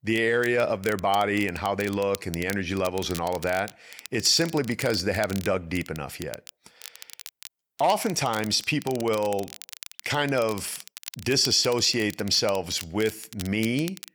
the area of their body and how they look and the energy levels and all of that. It's simply because they haven't dug deep enough yet. Oftentimes, people will kind of disassociate themselves with me